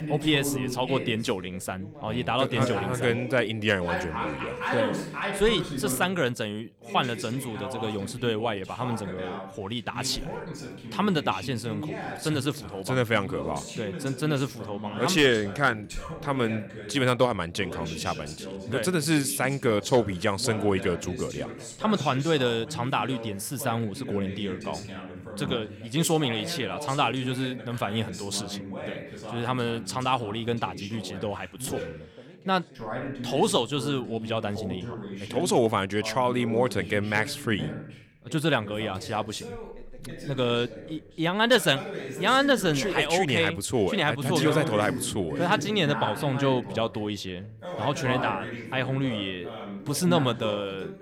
OPS 也超过点九零三，哦、嗯，也达到点九零三，跟,跟在印第安完全不一样。对，所以这三个人等于换了整组的这个勇士队外也把他们整个火力打起来。他们的打线是很恐怖，真的是斧头帮，真的非常可怕。对，真的真的是斧头帮。而且你看，他们,他們基本上都还蛮健康的下半机那真的是三个臭皮匠胜过一个诸葛亮、欸。哎，他们团队的长打率点四三五是国联第二高，这个已经说明了一切了、嗯。长打率就是能反映很多事情，对，就是他们长打火力跟打击率其实都还不错、嗯。那投手就是我比较担心的一环。哎、欸，投手我反而觉得 Charlie Morton 跟 Max Free 就这两个一样、啊，其他不行。那个杨安的神，杨安的神去年还不错、欸，去年还不错，季后赛投的还不错、欸。可是他今年的保送就比较多一些，然后全垒打艾轰率也不是那么的